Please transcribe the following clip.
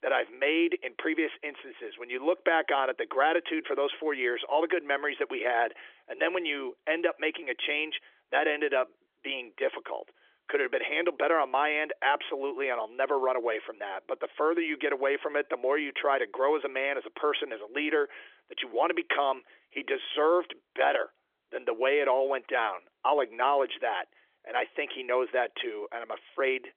I've made in previous instances. When you look back on it, the gratitude for those four years, all the good memories that we had, and then when you end up making a change, that ended up being difficult. Could it have been handled better on my end? Absolutely, and I'll never run away from that. But the further you get away from it, the more you try to grow as a man, as a person, as a leader. That you want to become, he deserved better than the way it all went down. I'll acknowledge that. And I think he knows that too. And I'm afraid,